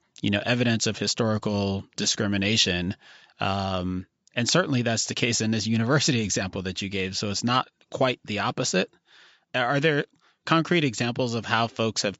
you know, evidence of historical discrimination, um, and certainly that's the case in this university example that you gave. So it's not quite the opposite. Are there? concrete examples of how folks have